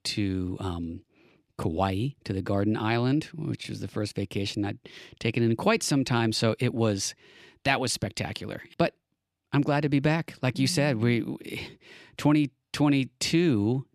to um, Kauai, to the Garden Island, which was the first vacation I'd taken in quite some time. So it was, that was spectacular. But I'm glad to be back. Like you said, we, 2020, 22